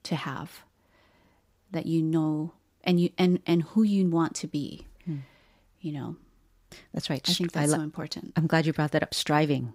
to have, that you know and you and, and who you want to be. Hmm. You know. That's right, I think that's I lo- so important. I'm glad you brought that up. Striving.